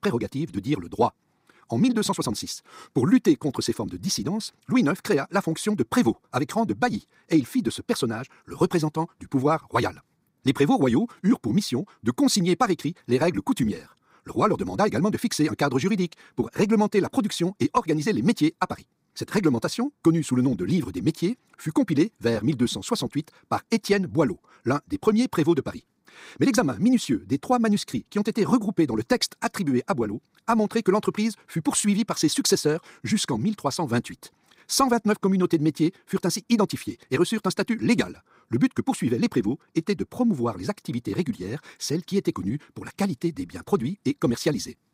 prérogative de dire le droit. En 1266, pour lutter contre ces formes de dissidence, Louis IX créa la fonction de prévôt avec rang de bailli, et il fit de ce personnage le représentant du pouvoir royal. Les prévôts royaux eurent pour mission de consigner par écrit les règles coutumières. Le roi leur demanda également de fixer un cadre juridique pour réglementer la production et organiser les métiers à Paris. Cette réglementation, connue sous le nom de Livre des métiers, fut compilée vers 1268 par Étienne Boileau, l'un des premiers prévôts de Paris. Mais l'examen minutieux des trois manuscrits qui ont été regroupés dans le texte attribué à Boileau a montré que l'entreprise fut poursuivie par ses successeurs jusqu'en 1328. 129 communautés de métiers furent ainsi identifiées et reçurent un statut légal. Le but que poursuivaient les prévôts, était de promouvoir les activités régulières, celles qui étaient connues pour la qualité des biens produits et commercialisés.